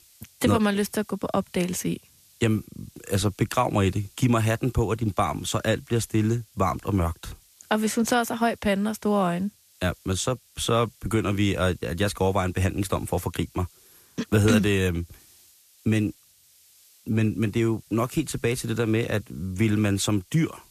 Det når, får man lyst til at gå på opdagelse i. Jamen, altså begrav mig i det. Giv mig hatten på og din barm, så alt bliver stille, varmt og mørkt. Og hvis hun så også har høj pande og store øjne? Ja, men så, så begynder vi, at, at, jeg skal overveje en behandlingsdom for at forgribe mig. Hvad hedder det? Men, men, men, det er jo nok helt tilbage til det der med, at vil man som dyr...